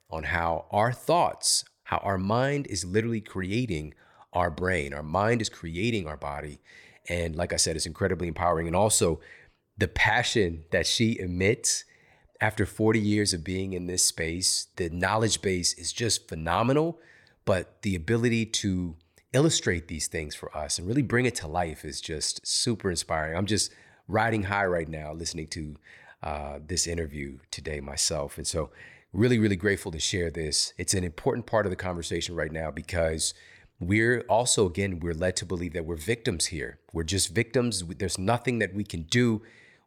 on how our thoughts, how our mind is literally creating our brain, our mind is creating our body. And like I said, it's incredibly empowering. And also, the passion that she emits after 40 years of being in this space, the knowledge base is just phenomenal. But the ability to illustrate these things for us and really bring it to life is just super inspiring. I'm just riding high right now listening to. Uh, this interview today, myself. And so, really, really grateful to share this. It's an important part of the conversation right now because we're also, again, we're led to believe that we're victims here. We're just victims. There's nothing that we can do.